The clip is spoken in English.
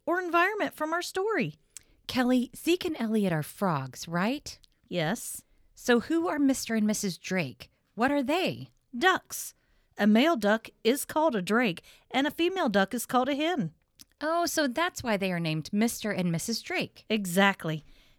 or environment from our story. Kelly, Zeke and Elliot are frogs, right? Yes. So who are Mr. and Mrs. Drake? What are they? Ducks. A male duck is called a drake, and a female duck is called a hen. Oh, so that's why they are named Mr. and Mrs. Drake. Exactly.